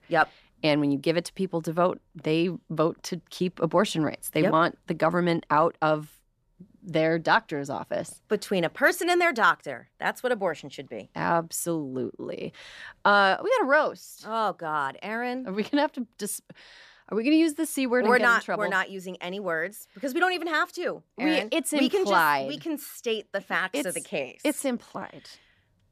Yep. And when you give it to people to vote, they vote to keep abortion rights. They yep. want the government out of their doctor's office. Between a person and their doctor. That's what abortion should be. Absolutely. Uh we got a roast. Oh God. Aaron. Are we gonna have to just? Dis- are we gonna use the C-word? We're, we're not using any words because we don't even have to. Aaron, we, it's we implied. Can just, we can state the facts it's, of the case. It's implied.